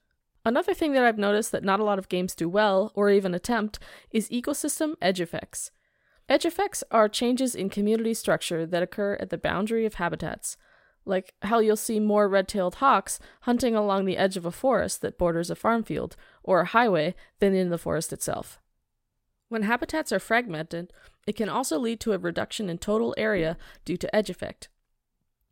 Another thing that I've noticed that not a lot of games do well, or even attempt, is ecosystem edge effects. Edge effects are changes in community structure that occur at the boundary of habitats, like how you'll see more red tailed hawks hunting along the edge of a forest that borders a farm field or a highway than in the forest itself. When habitats are fragmented, it can also lead to a reduction in total area due to edge effect.